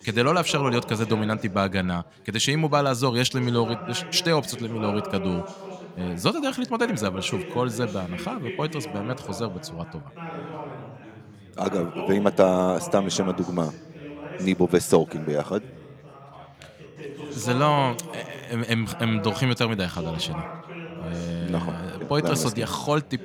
כדי לא לאפשר לו להיות כזה דומיננטי בהגנה, כדי שאם הוא בא לעזור יש להוריד, יש שתי אופציות למי להוריד כדור. זאת הדרך להתמודד עם זה, אבל שוב, כל זה בהנחה, ופויטרס באמת חוזר בצורה טובה. אגב, ואם אתה, סתם לשם הדוגמה, ניבו וסורקין ביחד. זה לא, הם, הם, הם דורכים יותר מדי אחד על השני. נכון. פויטרס yeah, עוד יכול